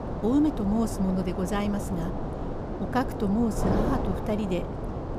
お梅と申すものでございますがおかくと申す母と二人で